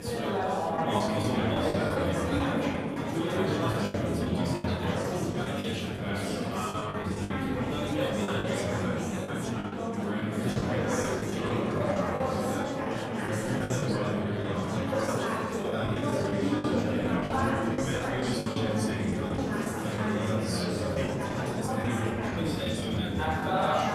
And even now, says Jehovah, return to me with all your heart, and with fasting, and with weeping, and with wailing, and rend your heart, and not your garments, and return to Jehovah your God, for he is gracious and compassionate, slow to anger, and of much mercy, and he repents of the evil.